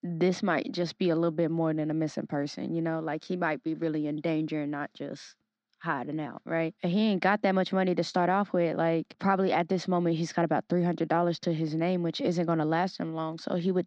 This might just be a little bit more than a missing person, you know? Like he might be really in danger and not just. Hiding out, right? He ain't got that much money to start off with. Like, probably at this moment, he's got about $300 to his name, which isn't gonna last him long. So, he would